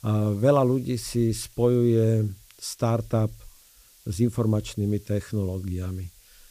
A veľa ľudí si spojuje startup s informačnými technológiami,